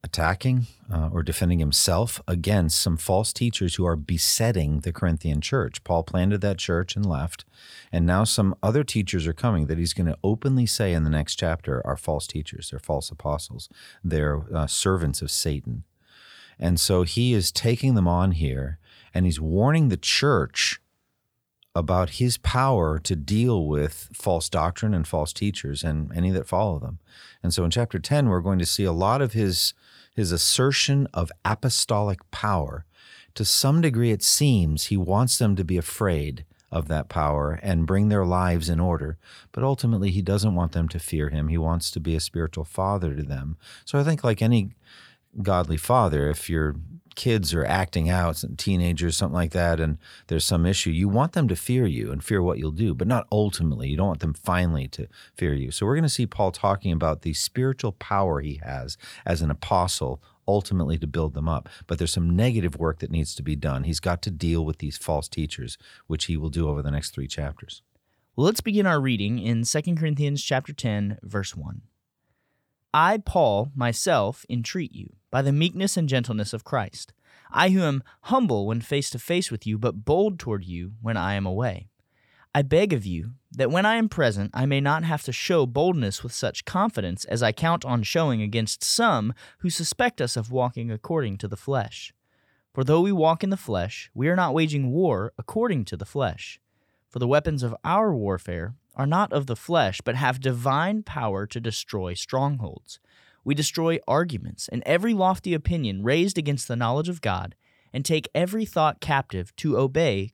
Attacking uh, or defending himself against some false teachers who are besetting the Corinthian church. Paul planted that church and left. And now some other teachers are coming that he's going to openly say in the next chapter are false teachers, they're false apostles, they're uh, servants of Satan. And so he is taking them on here and he's warning the church about his power to deal with false doctrine and false teachers and any that follow them. And so in chapter 10 we're going to see a lot of his his assertion of apostolic power. To some degree it seems he wants them to be afraid of that power and bring their lives in order, but ultimately he doesn't want them to fear him. He wants to be a spiritual father to them. So I think like any Godly father, if your kids are acting out, some teenagers, something like that, and there's some issue, you want them to fear you and fear what you'll do, but not ultimately. You don't want them finally to fear you. So we're going to see Paul talking about the spiritual power he has as an apostle, ultimately to build them up. But there's some negative work that needs to be done. He's got to deal with these false teachers, which he will do over the next three chapters. Well, let's begin our reading in 2 Corinthians chapter ten, verse one. I, Paul, myself, entreat you, by the meekness and gentleness of Christ, I who am humble when face to face with you, but bold toward you when I am away. I beg of you that when I am present I may not have to show boldness with such confidence as I count on showing against some who suspect us of walking according to the flesh. For though we walk in the flesh, we are not waging war according to the flesh. For the weapons of our warfare, Are not of the flesh, but have divine power to destroy strongholds. We destroy arguments and every lofty opinion raised against the knowledge of God, and take every thought captive to obey